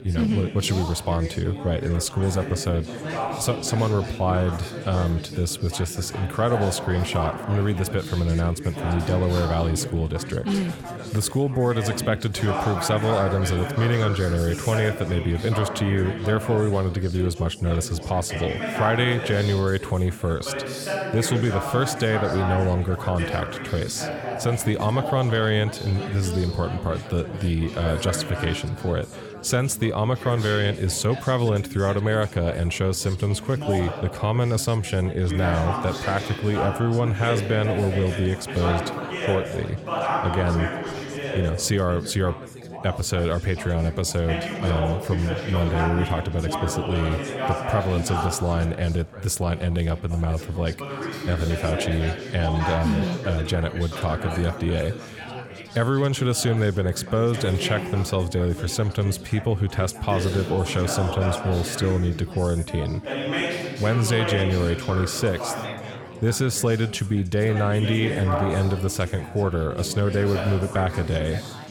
you know, mm-hmm. what, what should we respond to, right? In the schools episode, so someone replied um, to this with just this incredible screenshot. I'm going to read this bit from an announcement from the Delaware Valley School District. Mm. The school board is expected to approve several items at its meeting on January 20th that may be of interest to you. Therefore, we wanted to give you as much notice as possible. Friday, January 21st. This will be the first day that we no longer contact Trace. Since the Omicron variant, and this is the important part, the, the uh, justification for it, since the Omicron variant is so prevalent throughout America and shows symptoms quickly, the common assumption is now that practically everyone has been or will be exposed shortly. Again, you know, see our see our episode, our Patreon episode um, from Monday, where we talked about explicitly the prevalence of this line and it, this line ending up in the mouth of like Anthony Fauci and um, mm-hmm. uh, Janet Woodcock of the FDA. Everyone should assume they've been exposed and check themselves daily for symptoms. People who test positive or show symptoms will still need to quarantine. Wednesday, January twenty sixth this is slated to be day 90 and the end of the second quarter a snow day would move it back a day